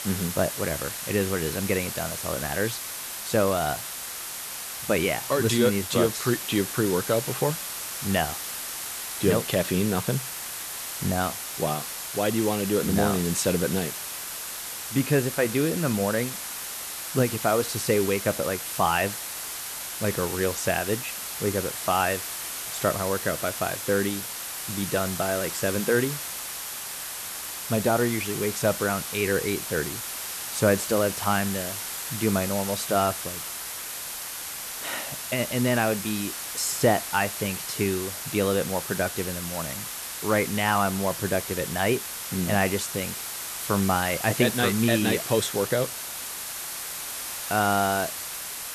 but whatever. It is what it is. I'm getting it done. That's all that matters. So, uh, but yeah. Or do you, to these do, books. You have pre, do you have pre workout before? No. Do you nope. have caffeine? Nothing? No. Wow. Why do you want to do it in the no. morning instead of at night? Because if I do it in the morning, like if I was to say wake up at like 5, like a real savage, wake up at 5, start my workout by 5:30, be done by like 7:30. My daughter usually wakes up around 8 or 8:30. So I'd still have time to do my normal stuff like and, and then I would be set, I think, to be a little bit more productive in the morning right now i'm more productive at night mm. and i just think for my i think at for night, me at night post workout uh